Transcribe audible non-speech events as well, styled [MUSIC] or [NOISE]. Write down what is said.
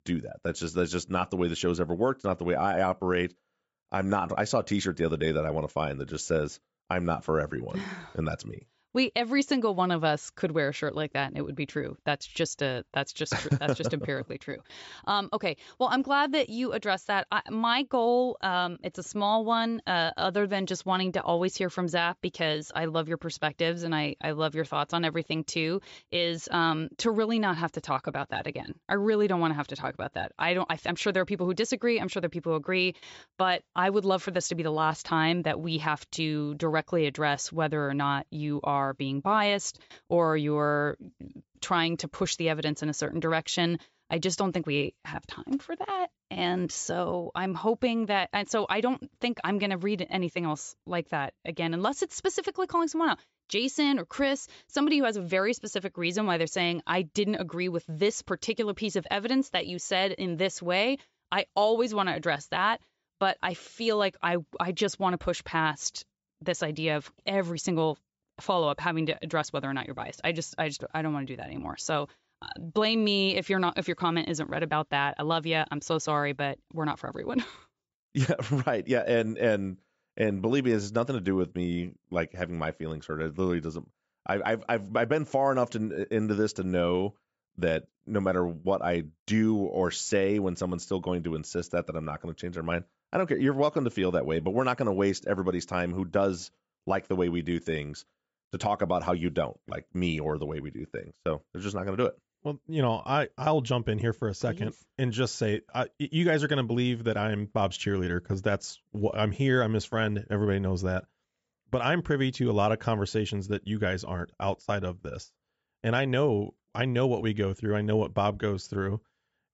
do that that's just that's just not the way the show's ever worked not the way i operate i'm not i saw a t-shirt the other day that i want to find that just says i'm not for everyone and that's me we, every single one of us could wear a shirt like that and it would be true. That's just, a that's just, that's just [LAUGHS] empirically true. Um, okay. Well, I'm glad that you addressed that. I, my goal, um, it's a small one, uh, other than just wanting to always hear from Zap because I love your perspectives and I, I love your thoughts on everything too, is um, to really not have to talk about that again. I really don't want to have to talk about that. I don't, I, I'm sure there are people who disagree. I'm sure there are people who agree, but I would love for this to be the last time that we have to directly address whether or not you are are being biased or you're trying to push the evidence in a certain direction. I just don't think we have time for that. And so I'm hoping that and so I don't think I'm going to read anything else like that again unless it's specifically calling someone out. Jason or Chris, somebody who has a very specific reason why they're saying I didn't agree with this particular piece of evidence that you said in this way. I always want to address that, but I feel like I I just want to push past this idea of every single follow-up having to address whether or not you're biased. I just, I just, I don't want to do that anymore. So uh, blame me if you're not, if your comment isn't read about that. I love you. I'm so sorry, but we're not for everyone. [LAUGHS] yeah. Right. Yeah. And, and, and believe me, this has nothing to do with me, like having my feelings hurt. It literally doesn't. I, I've, I've, I've been far enough to, into this to know that no matter what I do or say, when someone's still going to insist that, that I'm not going to change their mind. I don't care. You're welcome to feel that way, but we're not going to waste everybody's time who does like the way we do things. To talk about how you don't like me or the way we do things, so they're just not going to do it. Well, you know, I I'll jump in here for a second yes. and just say, I, you guys are going to believe that I'm Bob's cheerleader because that's what I'm here. I'm his friend. Everybody knows that, but I'm privy to a lot of conversations that you guys aren't outside of this. And I know, I know what we go through. I know what Bob goes through,